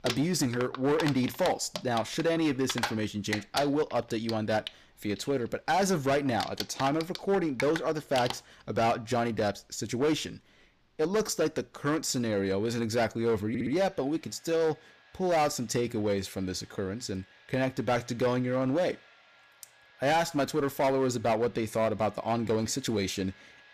abusing her were indeed false. Now, should any of this information change, I will update you on that via Twitter. But as of right now, at the time of recording, those are the facts about Johnny Depp's situation. It looks like the current scenario isn't exactly over yet, but we can still pull out some takeaways from this occurrence and connect it back to going your own way. I asked my Twitter followers about what they thought about the ongoing situation.